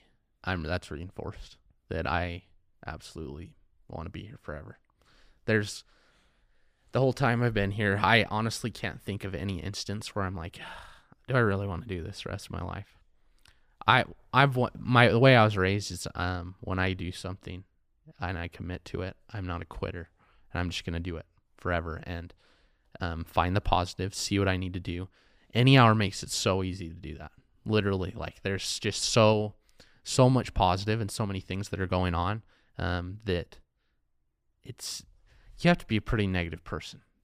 I'm that's reinforced that I absolutely want to be here forever. There's the whole time I've been here, I honestly can't think of any instance where I'm like, "Do I really want to do this the rest of my life?" I I've my the way I was raised is um when I do something, and I commit to it, I'm not a quitter, and I'm just gonna do it forever and um find the positive see what i need to do any hour makes it so easy to do that literally like there's just so so much positive and so many things that are going on um that it's you have to be a pretty negative person